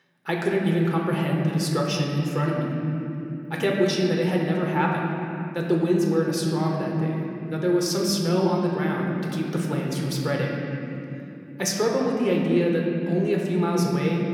I couldn't even comprehend the destruction in front of me. I kept wishing that it had never happened, that the winds weren't as strong that day, that there was some snow on the ground to keep the flames from spreading. I struggled with the idea that only a few miles away,